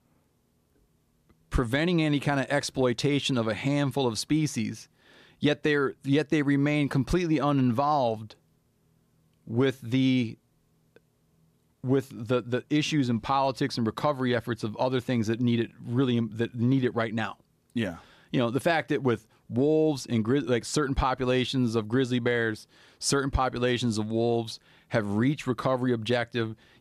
preventing any kind of exploitation of a handful of species yet they're yet they remain completely uninvolved with the with the, the issues in politics and recovery efforts of other things that need it really that need it right now. Yeah. You know, the fact that with wolves and gri- like certain populations of grizzly bears, certain populations of wolves have reached recovery objective,